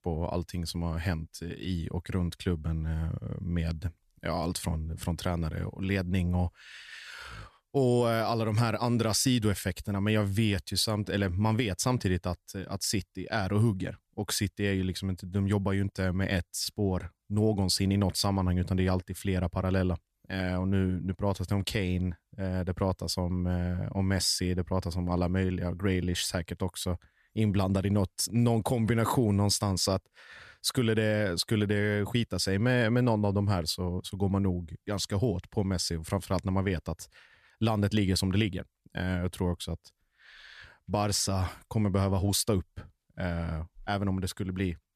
på allting som har hänt i och runt klubben med ja, allt från, från tränare och ledning och, och alla de här andra sidoeffekterna. Men jag vet ju samt, eller man vet samtidigt, att, att City är och hugger. Och city är ju liksom inte, de jobbar ju inte med ett spår någonsin i något sammanhang, utan det är alltid flera parallella. Eh, och nu, nu pratas det om Kane, eh, det pratas om, eh, om Messi, det pratas om alla möjliga. Graylish säkert också, inblandad i något, någon kombination någonstans, att... Skulle det, skulle det skita sig med, med någon av de här så, så går man nog ganska hårt på Messi, Framförallt när man vet att landet ligger som det ligger. Eh, jag tror också att Barca kommer behöva hosta upp eh, Även om det skulle bli,